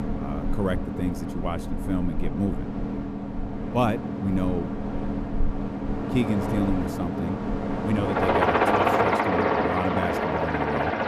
uh, correct the things that you watched in film and get moving. But we know Keegan's dealing with something. Mm-hmm. We know that they got a tough stretch coming up with a lot of basketball in a row.